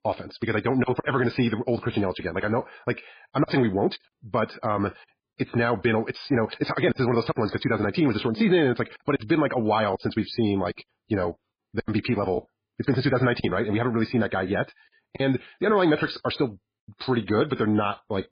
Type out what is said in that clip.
offense because I don't know if we're ever gonna see the old Christian Yelich again. Like I'm no like I'm not saying we won't, but um it's now been it's you know it's again this is one of those tough ones because 2019 was the shortened season and it's like, but it's been like a while since we've seen like, you know, the MVP level. It's been since 2019, right? And we haven't really seen that guy yet. And the underlying metrics are still Pretty good, but they're not like